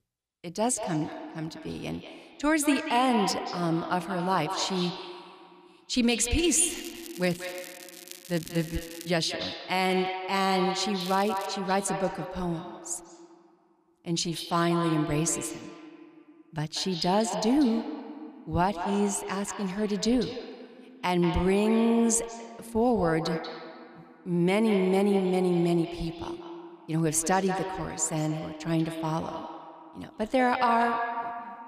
it does come come to be. And towards the end um, of her life, she she makes peace with the the Yeshua and and she writes she writes a book of poems, and she finally embraces him. But she does do what he's asking her to do and brings forward many, many, many, many people, you know, who have studied the course and who are trying to follow, you know, but there are